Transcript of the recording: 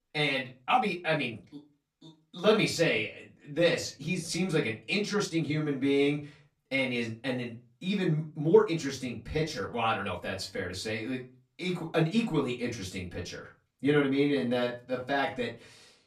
and i'll be i mean l- let me say this he seems like an interesting human being and, is, and an even more interesting pitcher well i don't know if that's fair to say like, equ- an equally interesting pitcher you know what i mean and that the fact that